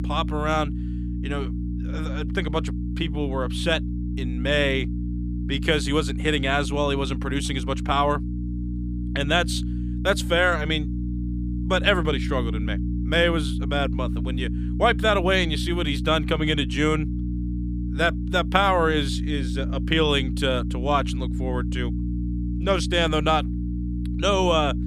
pop around, you know, I think a bunch of people were upset in May because he wasn't hitting as well, he wasn't producing as much power, and that's that's fair. I mean. But everybody struggled in May. May was a bad month. when you wipe that away and you see what he's done coming into June, that that power is is appealing to to watch and look forward to. No stand though, not no uh